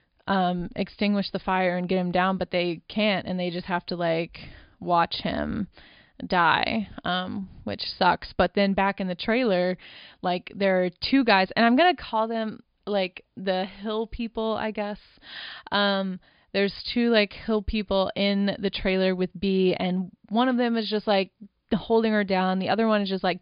um, extinguish the fire and get him down, but they can't, and they just have to like watch him die, um, which sucks. But then back in the trailer, like there are two guys, and I'm gonna call them like the hill people, I guess. Um, there's two like hill people in the trailer with B, and one of them is just like holding her down, the other one is just